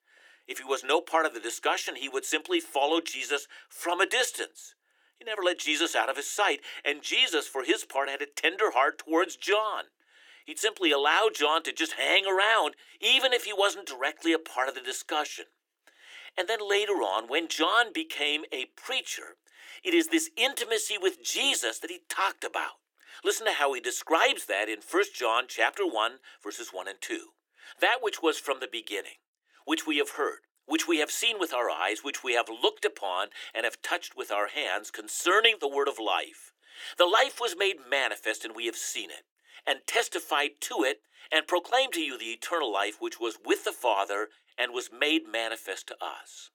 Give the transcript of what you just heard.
If he was no part of the discussion, he would simply follow Jesus from a distance. He never let Jesus out of his sight, and Jesus, for his part, had a tender heart towards John. He'd simply allow John to just hang around, even if he wasn't directly a part of the discussion. And then later on, when John became a preacher, it is this intimacy with Jesus that he talked about. Listen to how he describes that in 1 John chapter one verses one and two, that which was from the beginning, which we have heard, which we have seen with our eyes, which we have looked upon, and have touched with our hands concerning the Word of Life. The life was made manifest and we have seen it, and testified to it, and proclaimed to you the eternal life which was with the Father and was made manifest to us.